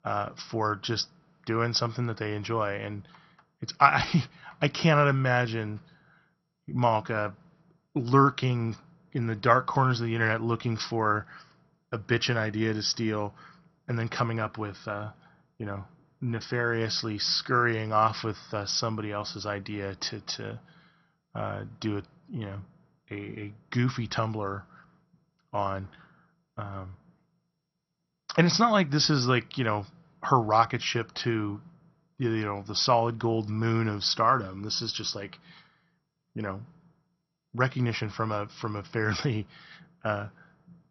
for just doing something that they enjoy. And it's I I cannot imagine Malca lurking. In the dark corners of the internet, looking for a bitchin' idea to steal, and then coming up with, uh, you know, nefariously scurrying off with uh, somebody else's idea to to uh, do a, you know, a, a goofy tumbler on, um, and it's not like this is like you know her rocket ship to, you know, the solid gold moon of stardom. This is just like, you know. Recognition from a from a fairly, uh,